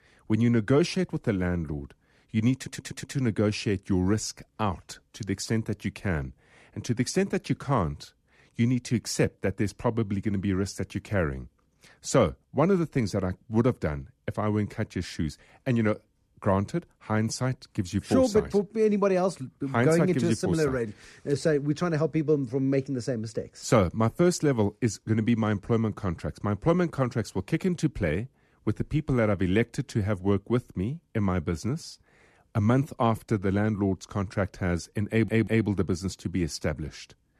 When you negotiate with the landlord, you need to negotiate your risk out to the extent that you can. And to the extent that you can't, you need to accept that there's probably going to be risks that you're carrying. So one of the things that I would have done if I wouldn't cut your shoes, and, you know, granted, hindsight gives you foresight. Sure, but for anybody else hindsight going into a similar range, so we're trying to help people from making the same mistakes. So my first level is going to be my employment contracts. My employment contracts will kick into play with the people that I've elected to have work with me in my business. A month after the landlord's contract has enabled the business to be established.